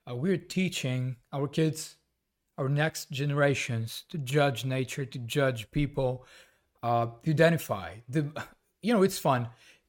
Uh, we are teaching our kids our next generations to judge nature to judge people uh, to identify the you know it's fun